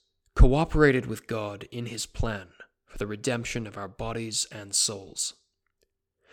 cooperated with God in his plan for the redemption of our bodies and souls.